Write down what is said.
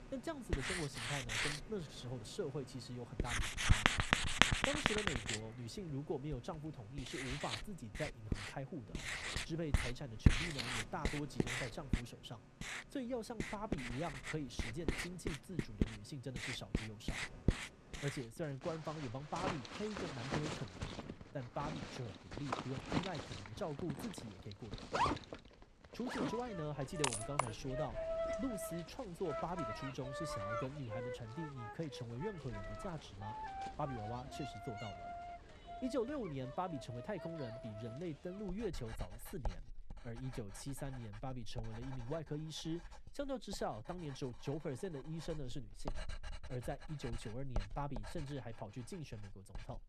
但这样子的生活形态呢，跟那时候的社会其实有很大的反差。当时的美国女性如果没有丈夫同意，是无法自己在银行开户的，支配财产的权利呢，也大多集中在丈夫手上。所以要像芭比一样可以实现经济自主的女性，真的是少之又少。而且，虽然官方有帮芭比配一个男朋友肯尼，但芭比却很独立，不用依赖肯尼的照顾，自己也可以过得很好。除此之外呢，还记得我们刚才说到，露丝创作芭比的初衷是想要跟女孩们传递你可以成为任何人的价值吗？芭比娃娃确实做到了。一九六五年，芭比成为太空人，比人类登陆月球早了四年。而一九七三年，芭比成为了一名外科医师。相较之下，当年只有九 percent 的医生呢是女性。而在一九九二年，芭比甚至还跑去竞选美国总统